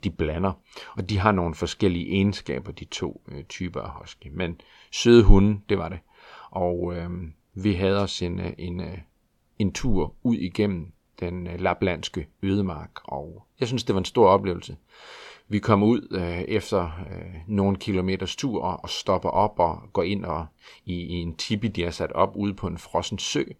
de blander. Og de har nogle forskellige egenskaber, de to øh, typer af husky. Men søde hunde, det var det. Og øh, vi havde også en, en, en, en tur ud igennem den øh, laplandske ødemark, og jeg synes, det var en stor oplevelse. Vi kommer ud øh, efter øh, nogle kilometers tur og, og stopper op og går ind og, i, i en tipi de har sat op ude på en frossen sø,